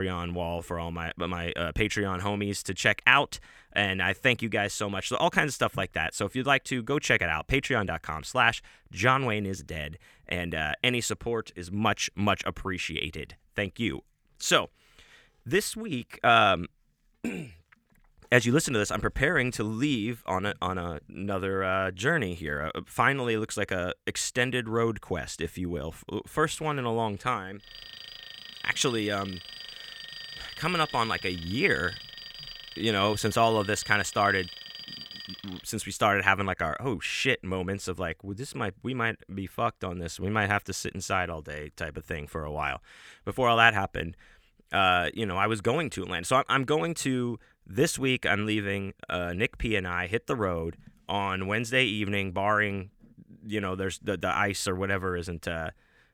wall for all my my uh, patreon homies to check out and i thank you guys so much so all kinds of stuff like that so if you'd like to go check it out patreon.com john wayne is dead and uh any support is much much appreciated thank you so this week um As you listen to this, I'm preparing to leave on a on a, another another uh, journey here. Uh, finally, it looks like a extended road quest, if you will, first one in a long time. Actually, um, coming up on like a year, you know, since all of this kind of started, since we started having like our oh shit moments of like, well, this might we might be fucked on this. We might have to sit inside all day type of thing for a while. Before all that happened, uh, you know, I was going to Atlanta, so I'm going to. This week, I'm leaving. Uh, Nick P and I hit the road on Wednesday evening, barring you know, there's the the ice or whatever isn't uh,